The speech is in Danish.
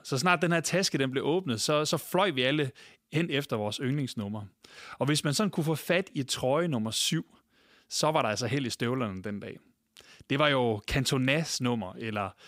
så snart den her taske den blev åbnet, så, så fløj vi alle hen efter vores yndlingsnummer. Og hvis man sådan kunne få fat i trøje nummer syv, så var der altså held i støvlerne den dag. Det var jo Cantonas nummer, eller